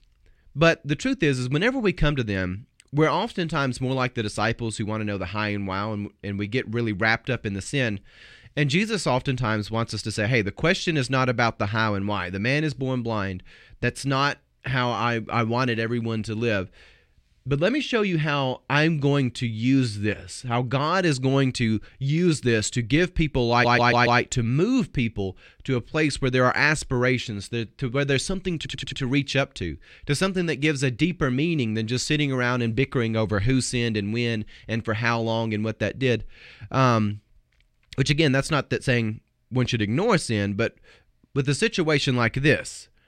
but the truth is, is whenever we come to them, we're oftentimes more like the disciples who want to know the high and why, wow and and we get really wrapped up in the sin, and Jesus oftentimes wants us to say, hey, the question is not about the how and why. The man is born blind. That's not how I I wanted everyone to live. But let me show you how I'm going to use this. How God is going to use this to give people light, to move people to a place where there are aspirations, to where there's something to reach up to, to something that gives a deeper meaning than just sitting around and bickering over who sinned and when and for how long and what that did. Um, which again, that's not that saying one should ignore sin, but with a situation like this,